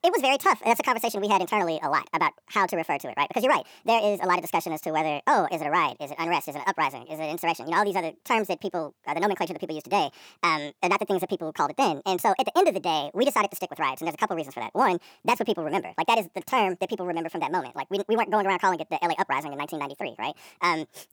it was very tough that's a conversation we had internally a lot about how to refer to it right because you're right there is a lot of discussion as to whether oh is it a riot is it unrest is it an uprising is it an insurrection you know all these other terms that people uh, the nomenclature that people use today um, not the things that people called it then. And so at the end of the day, we decided to stick with riots. And there's a couple of reasons for that. One, that's what people remember. Like that is the term that people remember from that moment. Like we, we weren't going around calling it the LA uprising in 1993. Right. Um,